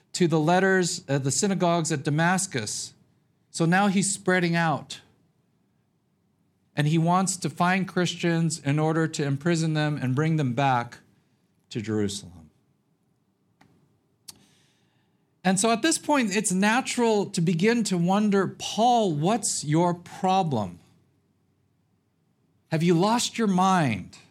to the letters of the synagogues at Damascus. So now he's spreading out. And he wants to find Christians in order to imprison them and bring them back to Jerusalem. And so at this point, it's natural to begin to wonder Paul, what's your problem? Have you lost your mind?